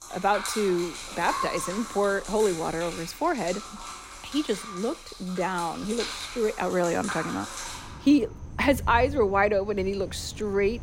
about to baptize him pour holy water over his forehead he just looked down he looked straight out oh, really i'm talking about he his eyes were wide open and he looked straight